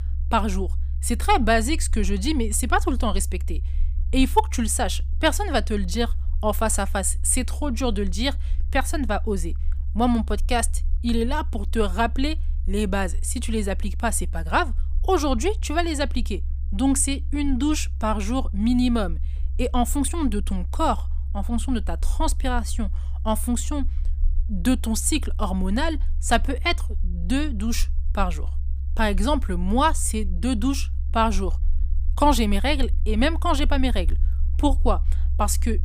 par jour. C'est très basique ce que je dis, mais c'est pas tout le temps respecté. Et il faut que tu le saches, personne ne va te le dire en face à face, c'est trop dur de le dire, personne ne va oser. Moi, mon podcast, il est là pour te rappeler les bases. Si tu les appliques pas, c'est pas grave. Aujourd'hui, tu vas les appliquer. Donc c'est une douche par jour minimum. Et en fonction de ton corps, en fonction de ta transpiration, en fonction de ton cycle hormonal, ça peut être deux douches par jour. Par exemple, moi, c'est deux douches par jour. Quand j'ai mes règles et même quand j'ai pas mes règles. Pourquoi Parce que